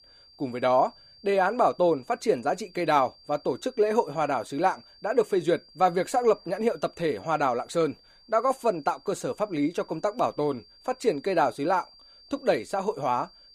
Cùng với đó, đề án bảo tồn, phát triển giá trị cây đào và tổ chức lễ hội hoa đào xứ Lạng đã được phê duyệt và việc xác lập nhãn hiệu tập thể hoa đào Lạng Sơn đã góp phần tạo cơ sở pháp lý cho công tác bảo tồn, phát triển cây đào xứ Lạng, thúc đẩy xã hội hóa,